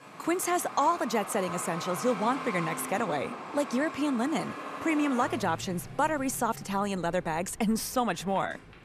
Quince has all the jet-setting essentials you'll want for your next getaway, like European linen, premium luggage options, buttery soft Italian leather bags, and so much more.